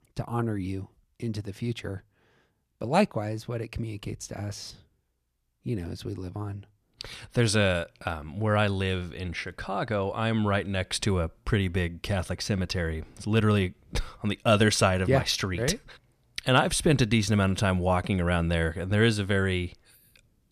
to honor you into the future but likewise what it communicates to us you know as we live on there's a um where i live in chicago i'm right next to a pretty big catholic cemetery it's literally on the other side of yeah. my street right? and i've spent a decent amount of time walking around there and there is a very